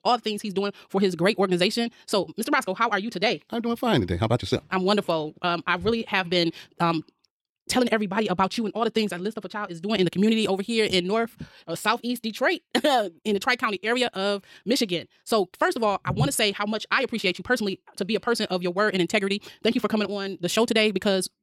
all the things he's doing for his great organization. So, Mr. Roscoe, how are you today? I'm doing fine today. How about yourself? I'm wonderful. Um, I really have been um, telling everybody about you and all the things that Lift Up a Child is doing in the community over here in North. Uh, Southeast Detroit in the Tri County area of Michigan. So, first of all, I want to say how much I appreciate you personally to be a person of your word and integrity. Thank you for coming on the show today because